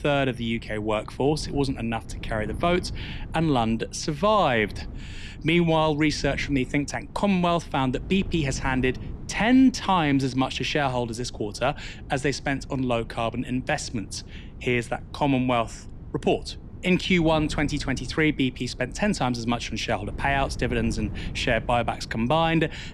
of the UK workforce, it wasn't enough to carry the vote and Lund survived. Meanwhile, research from the think tank Commonwealth found that BP has handed 10 times as much to shareholders this quarter as they spent on low carbon investments. Here's that Commonwealth report. In Q1 2023, BP spent 10 times as much on shareholder payouts, dividends, and share buybacks combined